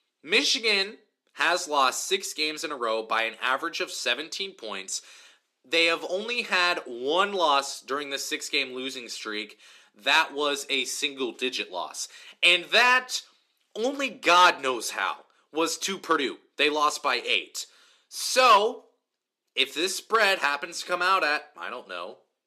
Michigan. Has lost six games in a row by an average of 17 points. They have only had one loss during the six-game losing streak. That was a single-digit loss. And that only God knows how was to Purdue. They lost by eight. So, if this spread happens to come out at, I don't know,